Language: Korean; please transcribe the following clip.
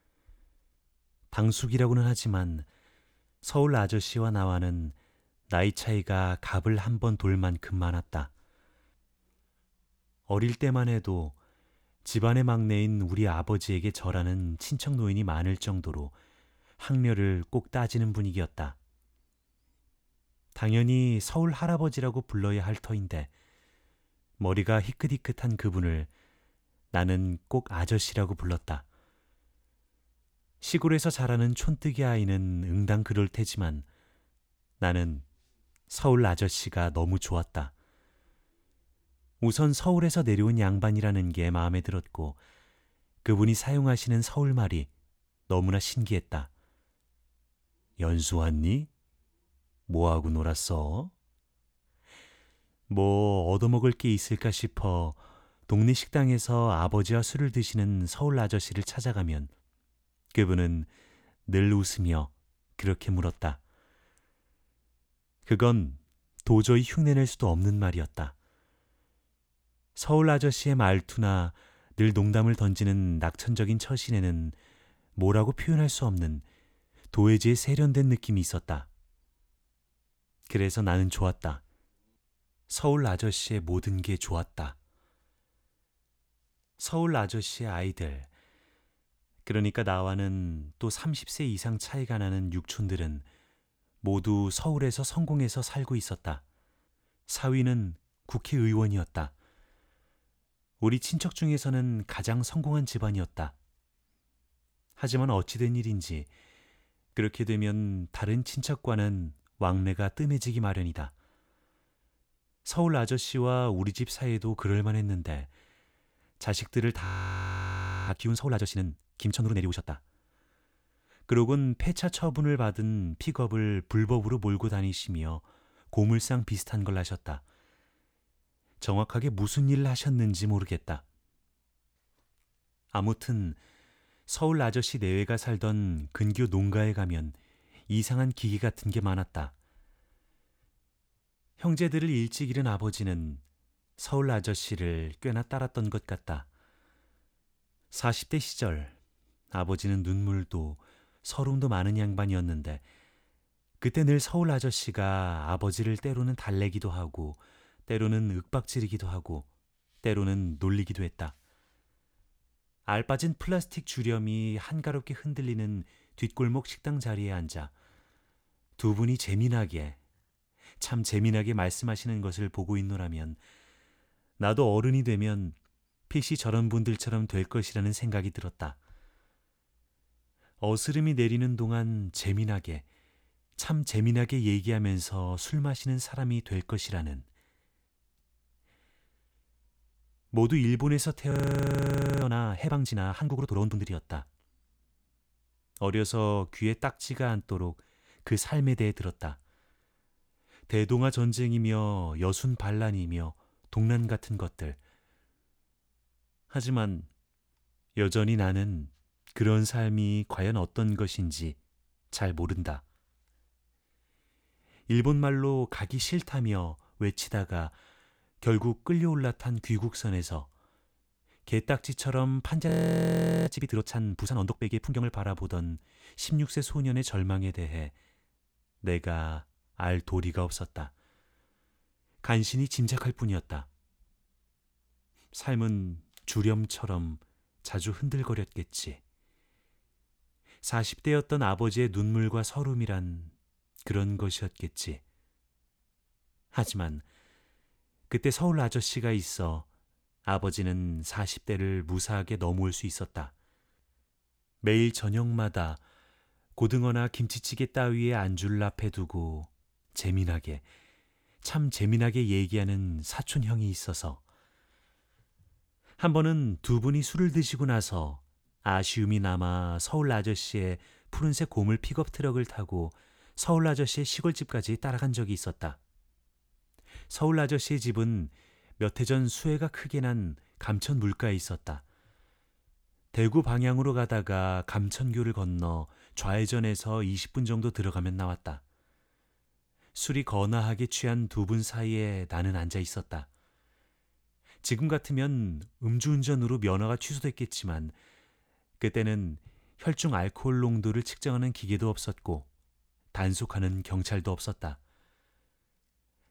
당숙이라고는 하지만 서울 아저씨와 나와는 나이 차이가 갑을 한번 돌만큼 많았다. 어릴 때만 해도 집안의 막내인 우리 아버지에게 절하는 친척 노인이 많을 정도로 학렬을 꼭 따지는 분위기였다. 당연히 서울 할아버지라고 불러야 할 터인데 머리가 희끗희끗한 그분을 나는 꼭 아저씨라고 불렀다. 시골에서 자라는 촌뜨기 아이는 응당 그럴 테지만 나는 서울 아저씨가 너무 좋았다. 우선 서울에서 내려온 양반이라는 게 마음에 들었고 그분이 사용하시는 서울 말이 너무나 신기했다. 연수 왔니? 뭐하고 놀았어? 뭐 얻어먹을 게 있을까 싶어 동네 식당에서 아버지와 술을 드시는 서울 아저씨를 찾아가면 그분은 늘 웃으며 그렇게 물었다. 그건 도저히 흉내낼 수도 없는 말이었다. 서울 아저씨의 말투나 늘 농담을 던지는 낙천적인 처신에는 뭐라고 표현할 수 없는 도회지의 세련된 느낌이 있었다. 그래서 나는 좋았다. 서울 아저씨의 모든 게 좋았다. 서울 아저씨의 아이들. 그러니까 나와는 또 30세 이상 차이가 나는 육촌들은 모두 서울에서 성공해서 살고 있었다. 사위는 국회의원이었다. 우리 친척 중에서는 가장 성공한 집안이었다. 하지만 어찌 된 일인지 그렇게 되면 다른 친척과는 왕래가 뜸해지기 마련이다. 서울 아저씨와 우리 집 사이에도 그럴 만했는데 자식들을 다 키운 서울 아저씨는 김천으로 내려오셨다. 그러곤 폐차 처분을 받은 픽업을 불법으로 몰고 다니시며 고물상 비슷한 걸 하셨다. 정확하게 무슨 일을 하셨는지 모르겠다. 아무튼 서울 아저씨 내외가 살던 근교 농가에 가면 이상한 기기 같은 게 많았다. 형제들을 일찍 잃은 아버지는 서울 아저씨를 꽤나 따랐던 것 같다. 40대 시절 아버지는 눈물도 서름도 많은 양반이었는데 그때 늘 서울 아저씨가 아버지를 때로는 달래기도 하고 때로는 윽박 지르기도 하고 때로는 놀리기도 했다. 알 빠진 플라스틱 주렴이 한가롭게 흔들리는 뒷골목 식당 자리에 앉아 두 분이 재미나게, 참 재미나게 말씀하시는 것을 보고 있노라면 나도 어른이 되면 핏이 저런 분들처럼 될 것이라는 생각이 들었다. 어스름이 내리는 동안 재미나게, 참 재미나게 얘기하면서 술 마시는 사람이 될 것이라는. 모두 일본에서 태어나 해방지나 한국으로 돌아온 분들이었다. 어려서 귀에 딱지가 않도록 그 삶에 대해 들었다. 대동아 전쟁이며 여순 반란이며 동란 같은 것들. 하지만 여전히 나는 그런 삶이 과연 어떤 것인지 잘 모른다. 일본 말로 가기 싫다며 외치다가 결국 끌려올라탄 귀국선에서 개딱지처럼 판잣집이 들어찬 부산 언덕배기의 풍경을 바라보던 16세 소년의 절망에 대해 내가 알 도리가 없었다. 간신히 짐작할 뿐이었다. 삶은 주렴처럼 자주 흔들거렸겠지. 40대였던 아버지의 눈물과 서름이란 그런 것이었겠지. 하지만 그때 서울 아저씨가 있어 아버지는 40대를 무사하게 넘어올 수 있었다. 매일 저녁마다 고등어나 김치찌개 따위의 안주를 앞에 두고 재미나게 참 재미나게 얘기하는 사촌형이 있어서 한 번은 두 분이 술을 드시고 나서 아쉬움이 남아 서울 아저씨의 푸른색 고물 픽업 트럭을 타고 서울 아저씨의 시골집까지 따라간 적이 있었다. 서울 아저씨의 집은 몇해전 수해가 크게 난 감천물가에 있었다. 대구 방향으로 가다가 감천교를 건너 좌회전해서 20분 정도 들어가면 나왔다. 술이 거나하게 취한 두분 사이에 나는 앉아있었다. 지금 같으면 음주운전으로 면허가 취소됐겠지만, 그때는 혈중 알코올 농도를 측정하는 기계도 없었고, 단속하는 경찰도 없었다.